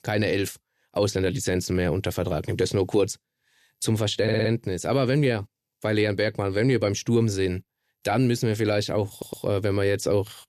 keine elf Ausländerlizenzen mehr unter Vertrag nehmen. Das nur kurz zum Verständnis. Aber wenn wir, bei Leon Bergmann, wenn wir beim Sturm sind, dann müssen wir vielleicht auch, äh, wenn wir jetzt auch